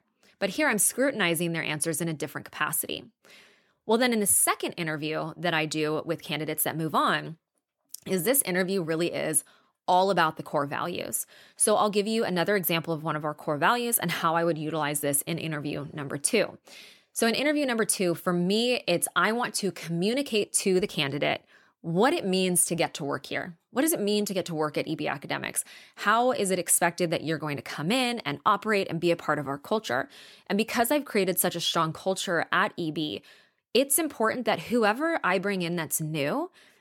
but here i'm scrutinizing their answers in a different capacity. well then in the second interview that i do with candidates that move on, is this interview really is all about the core values. so i'll give you another example of one of our core values and how i would utilize this in interview number 2. So, in interview number two, for me, it's I want to communicate to the candidate what it means to get to work here. What does it mean to get to work at EB Academics? How is it expected that you're going to come in and operate and be a part of our culture? And because I've created such a strong culture at EB, it's important that whoever I bring in that's new